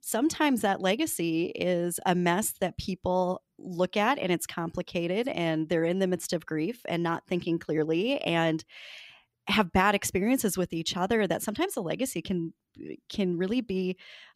sometimes that legacy is a mess that people look at and it's complicated and they're in the midst of grief and not thinking clearly and have bad experiences with each other that sometimes a legacy can can really be